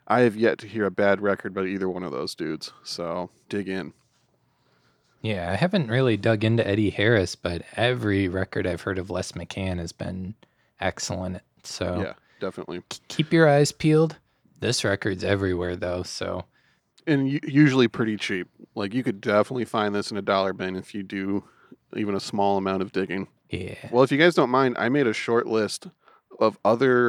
I have yet to hear a bad record by either one of those dudes. So dig in. Yeah, I haven't really dug into Eddie Harris, but every record I've heard of Les McCann has been excellent. So, yeah, definitely. Keep your eyes peeled. This record's everywhere, though. So, and usually pretty cheap. Like you could definitely find this in a dollar bin if you do even a small amount of digging yeah well if you guys don't mind i made a short list of other